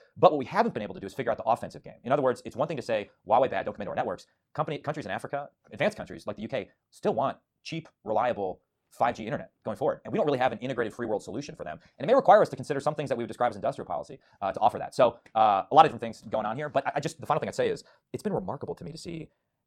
But what we haven't been able to do is figure out the offensive game. In other words, it's one thing to say Huawei bad. Don't come into our networks. Company countries in Africa, advanced countries like the UK, still want. Cheap, reliable 5G internet going forward. And we don't really have an integrated free world solution for them. And it may require us to consider some things that we would describe as industrial policy uh, to offer that. So, uh, a lot of different things going on here. But I, I just, the final thing I'd say is it's been remarkable to me to see